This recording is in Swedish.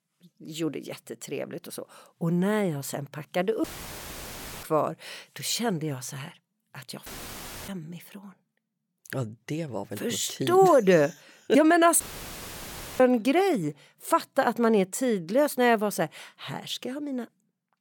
Gjorde jättetrevligt och så. Och när jag sen packade upp kvar då kände jag så här. att jag hemifrån. Ja, det var väl Förstår rutin. du? Ja, men alltså skön grej! Fatta att man är tidlös. När jag var så här, här ska jag ha mina